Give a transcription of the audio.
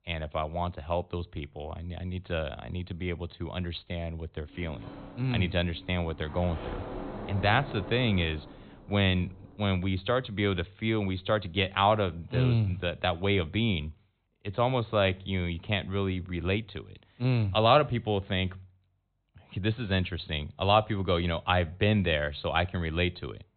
And if I want to help those people, I, I need to I need to be able to understand what they're feeling. Mm. I need to understand what they're going through. And that's the thing is when when we start to be able to feel and we start to get out of those, mm. the, that way of being, it's almost like, you know, you can't really relate to it. Mm. A lot of people think hey, this is interesting. A lot of people go, you know, I've been there so I can relate to it.